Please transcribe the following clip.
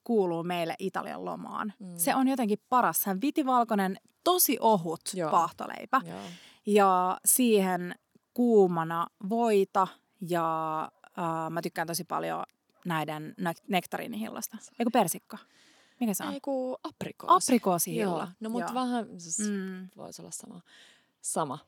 kuuluu meille Italian lomaan. Mm. Se on jotenkin paras. hän viti valkoinen tosi ohut paahtoleipä. Ja siihen kuumana voita ja äh, mä tykkään tosi paljon näiden nektariinihillosta. Eiku persikka mikä se on? aprikoosi. No mutta vähän siis mm. voisi olla sama. Sama.